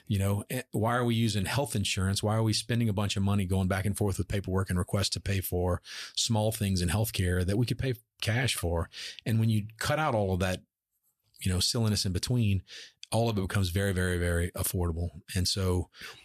You know, why are we using health insurance? Why are we spending a bunch of money going back and forth with paperwork and requests to pay for small things in healthcare that we could pay cash for? And when you cut out all of that, you know, silliness in between, all of it becomes very very very affordable and so